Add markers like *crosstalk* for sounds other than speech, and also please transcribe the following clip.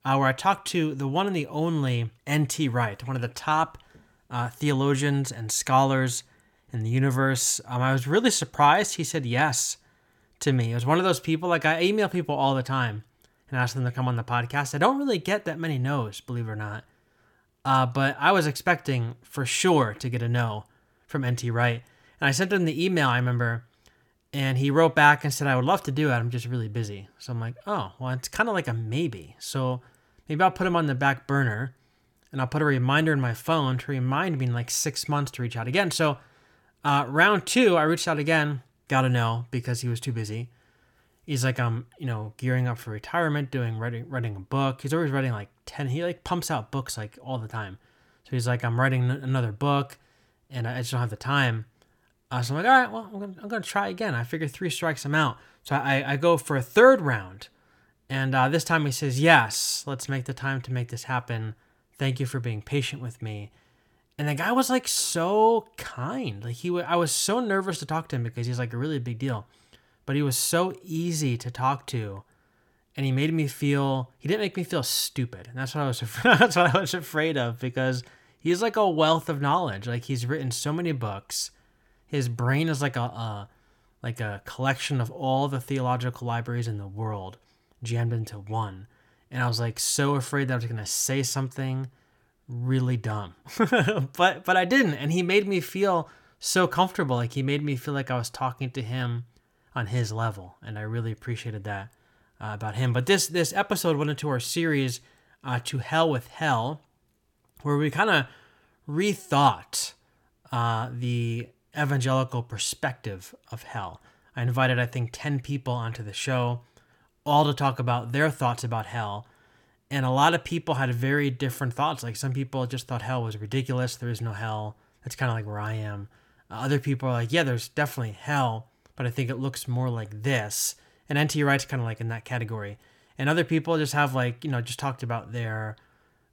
uh, where I talked to the one and the only N.T. Wright, one of the top uh, theologians and scholars in the universe. Um, I was really surprised he said yes to me. He was one of those people. Like I email people all the time and asked them to come on the podcast. I don't really get that many no's, believe it or not. Uh, but I was expecting for sure to get a no from N.T. Wright. And I sent him the email, I remember. And he wrote back and said, I would love to do it. I'm just really busy. So I'm like, oh, well, it's kind of like a maybe. So maybe I'll put him on the back burner. And I'll put a reminder in my phone to remind me in like six months to reach out again. So uh, round two, I reached out again, got a no because he was too busy. He's like I'm, you know, gearing up for retirement, doing writing, writing a book. He's always writing like ten. He like pumps out books like all the time. So he's like I'm writing n- another book, and I just don't have the time. Uh, so I'm like, all right, well, I'm, g- I'm gonna try again. I figure three strikes him out. So I I go for a third round, and uh, this time he says yes. Let's make the time to make this happen. Thank you for being patient with me. And the guy was like so kind. Like he, w- I was so nervous to talk to him because he's like a really big deal. But he was so easy to talk to, and he made me feel—he didn't make me feel stupid. And that's what I was—that's *laughs* what I was afraid of, because he's like a wealth of knowledge. Like he's written so many books, his brain is like a uh, like a collection of all the theological libraries in the world jammed into one. And I was like so afraid that I was gonna say something really dumb, *laughs* but, but I didn't. And he made me feel so comfortable. Like he made me feel like I was talking to him. On his level, and I really appreciated that uh, about him. But this this episode went into our series uh, "To Hell with Hell," where we kind of rethought uh, the evangelical perspective of hell. I invited I think ten people onto the show, all to talk about their thoughts about hell. And a lot of people had very different thoughts. Like some people just thought hell was ridiculous. There is no hell. That's kind of like where I am. Uh, other people are like, yeah, there's definitely hell but I think it looks more like this. And N.T. Wright's kind of like in that category. And other people just have like, you know, just talked about their,